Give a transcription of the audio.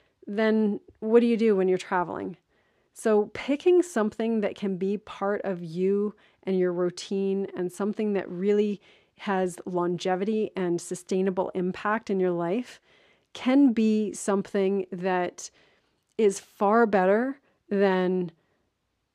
then what do you do when you're traveling so picking something that can be part of you and your routine and something that really has longevity and sustainable impact in your life can be something that is far better than